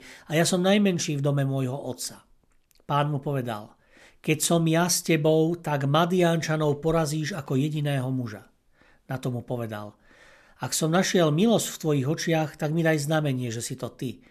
a ja som najmenší v dome môjho otca. Pán mu povedal, keď som ja s tebou, tak Madiančanov porazíš ako jediného muža. Na to mu povedal, ak som našiel milosť v tvojich očiach, tak mi daj znamenie, že si to ty,